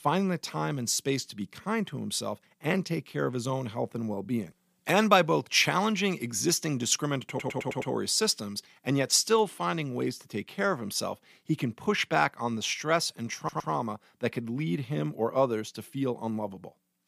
finding the time and space to be kind to himself and take care of his own health and well being and by both challenging existing discriminatory systems and yet still finding ways to take care of himself he can push back on the stress and trauma that could lead him or others to feel unlovable